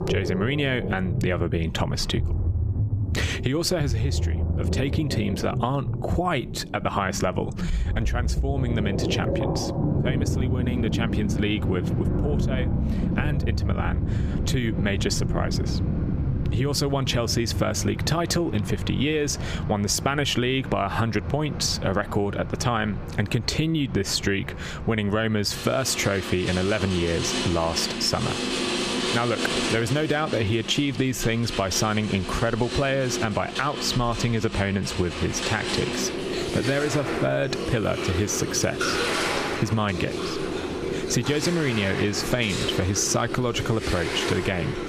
Jose Mourinho and the other being Thomas Tuchel. He also has a history of taking teams that aren't quite at the highest level and transforming them into champions, famously winning the Champions League with, with Porto and Inter Milan, two major surprises. He also won Chelsea's first league title in 50 years, won the Spanish league by 100 points, a record at the time, and continued this streak, winning Roma's first trophy in 11 years last summer. Now, look, there is no doubt that he achieved these things by signing incredible players and by outsmarting his opponents with his tactics. But there is a third pillar to his success his mind games. See, Jose Mourinho is famed for his psychological approach to the game,